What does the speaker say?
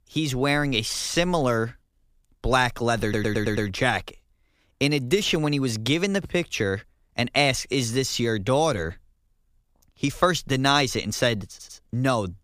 he's wearing a similar black leather jacket. In addition, when he was given the picture and asked, Is this your daughter? he first denies it and said, No,